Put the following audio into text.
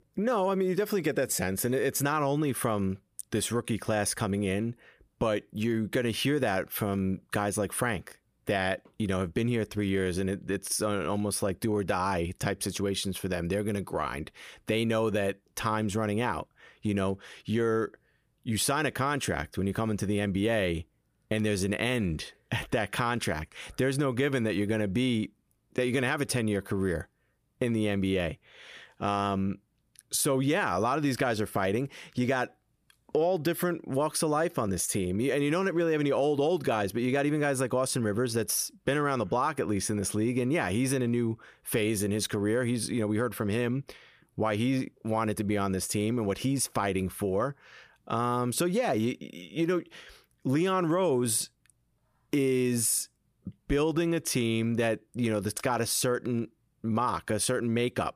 no i mean you definitely get that sense and it's not only from this rookie class coming in but you're gonna hear that from guys like frank that you know have been here three years and it, it's almost like do or die type situations for them they're gonna grind they know that time's running out you know you're you sign a contract when you come into the NBA, and there's an end at that contract. There's no given that you're gonna be that you're gonna have a ten year career in the NBA. Um, so yeah, a lot of these guys are fighting. You got all different walks of life on this team, and you don't really have any old old guys. But you got even guys like Austin Rivers that's been around the block at least in this league, and yeah, he's in a new phase in his career. He's you know we heard from him why he wanted to be on this team and what he's fighting for. Um, so, yeah, you, you know, Leon Rose is building a team that, you know, that's got a certain mock, a certain makeup